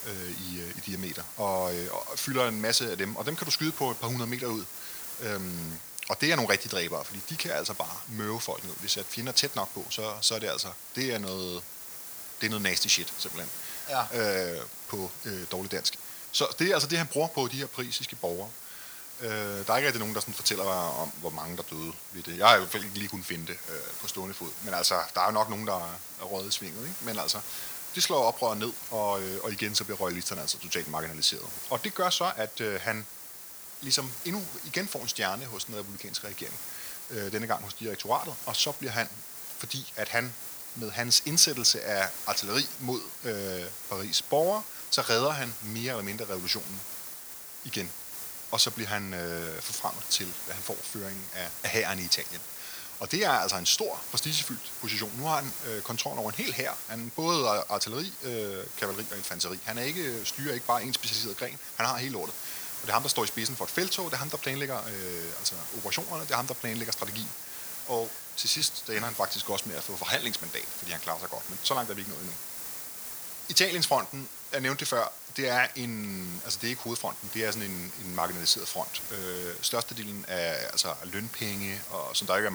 øh, i, i diameter. Og, øh, og fylder en masse af dem, og dem kan du skyde på et par hundrede meter ud. Øhm, og det er nogle rigtige dræbere, fordi de kan altså bare møve folk ned. Hvis jeg finder tæt nok på, så, så er det altså... Det er noget, det er noget nasty shit, simpelthen, ja. øh, på øh, dårlig dansk. Så det er altså det, han bruger på de her prisiske borgere. Øh, der er ikke rigtig nogen, der sådan fortæller om, hvor mange der døde ved det. Jeg har i hvert fald ikke lige kunnet finde det øh, på stående fod. Men altså, der er jo nok nogen, der er røget i svinget, ikke? Men altså, de slår oprøret ned, og, øh, og igen så bliver royalisterne altså totalt marginaliseret. Og det gør så, at øh, han ligesom endnu igen får en stjerne hos den republikanske regering, øh, denne gang hos direktoratet, og så bliver han, fordi at han med hans indsættelse af artilleri mod øh, Paris borgere, så redder han mere eller mindre revolutionen igen. Og så bliver han øh, forfremmet til, at han får føringen af hæren i Italien. Og det er altså en stor, prestigefyldt position. Nu har han øh, kontrol over en hel hær. Han både artilleri, øh, kavaleri og infanteri. Han er ikke, styrer ikke bare en specialiseret gren. Han har hele lortet. Og det er ham, der står i spidsen for et feltog, det er ham, der planlægger øh, altså operationerne, det er ham, der planlægger strategien. Og til sidst, der ender han faktisk også med at få forhandlingsmandat, fordi han klarer sig godt, men så langt er vi ikke nået endnu. Italiens jeg nævnte det før, det er, en, altså det er ikke hovedfronten, det er sådan en, en marginaliseret front. Største øh, størstedelen af altså, lønpenge, og, som der ikke